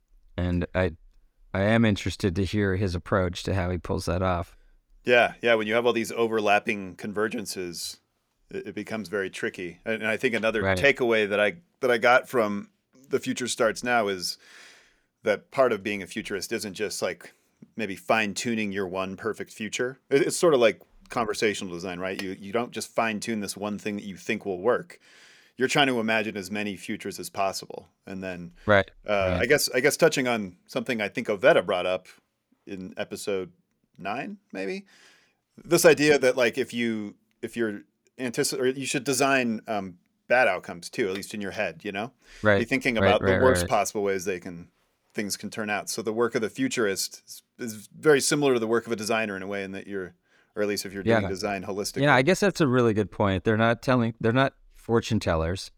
and i i am interested to hear his approach to how he pulls that off yeah yeah when you have all these overlapping convergences it, it becomes very tricky and i think another right. takeaway that i that i got from the future starts now is that part of being a futurist isn't just like maybe fine-tuning your one perfect future it, it's sort of like conversational design right you you don't just fine-tune this one thing that you think will work you're trying to imagine as many futures as possible and then right, uh, right. I, guess, I guess touching on something i think ovetta brought up in episode nine maybe this idea that like if you if you're antici- or you should design um, bad outcomes too at least in your head you know right you're thinking right. about right. the worst right. possible ways they can things can turn out so the work of the futurist is very similar to the work of a designer in a way in that you're or at least if you're yeah. doing design holistic. Yeah, I guess that's a really good point. They're not telling. They're not fortune tellers.